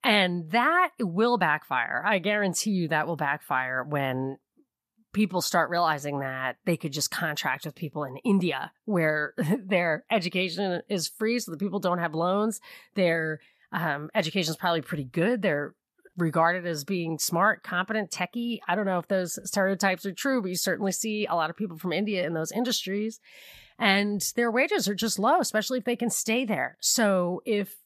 And that will backfire. I guarantee you that will backfire when people start realizing that they could just contract with people in India where their education is free so the people don't have loans. Their um, education is probably pretty good. They're regarded as being smart, competent, techie. I don't know if those stereotypes are true, but you certainly see a lot of people from India in those industries and their wages are just low, especially if they can stay there. So if